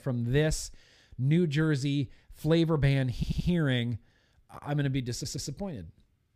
from this New Jersey flavor ban hearing, I'm going to be disappointed.